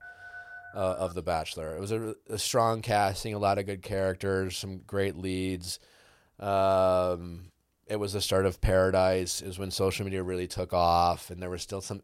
of The Bachelor. It was a, a strong casting, a lot of good characters, some great leads. Um, it was the start of paradise. It was when social media really took off, and there was still some